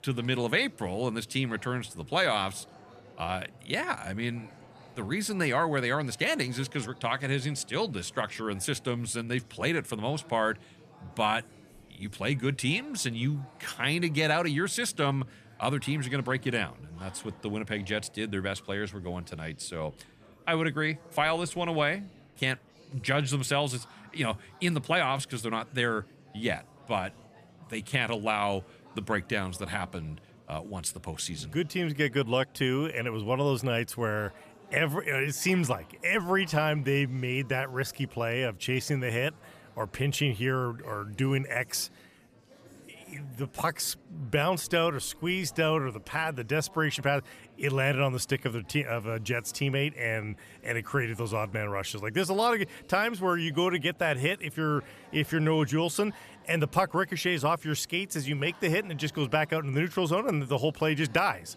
to the middle of April, and this team returns to the playoffs. Uh, yeah, I mean, the reason they are where they are in the standings is because Rick talking has instilled this structure and systems, and they've played it for the most part but you play good teams and you kind of get out of your system other teams are going to break you down and that's what the winnipeg jets did their best players were going tonight so i would agree file this one away can't judge themselves as you know in the playoffs because they're not there yet but they can't allow the breakdowns that happened uh, once the postseason good teams get good luck too and it was one of those nights where Every, it seems like every time they've made that risky play of chasing the hit or pinching here or doing X. The puck's bounced out or squeezed out, or the pad, the desperation pad, it landed on the stick of the team, of a Jets teammate, and and it created those odd man rushes. Like there's a lot of times where you go to get that hit if you're if you're Noah Julson, and the puck ricochets off your skates as you make the hit, and it just goes back out in the neutral zone, and the whole play just dies.